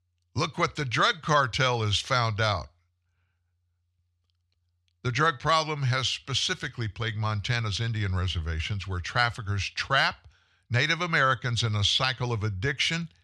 Look what the drug cartel has found out. The drug problem has specifically plagued Montana's Indian reservations, where traffickers trap Native Americans in a cycle of addiction